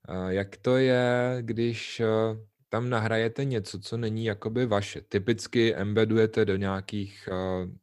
Jak to je, když tam nahrajete něco, co není jakoby vaše? Typicky embedujete do nějakých